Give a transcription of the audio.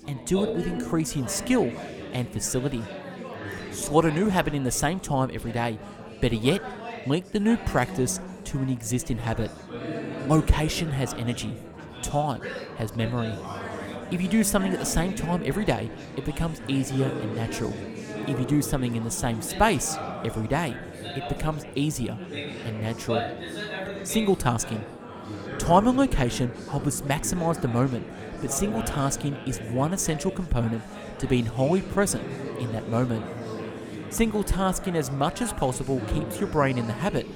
and do it with increasing skill and facility. Slot a new habit in the same time every day. Better yet, link the new practice to an existing habit. Location has energy, time has memory. If you do something at the same time every day, it becomes easier and natural. If you do something in the same space every day, it becomes easier and natural. Single tasking. Time and location help us maximize the moment, but single tasking is one essential component to being wholly present in that moment. Single tasking as much as possible keeps your brain in the habit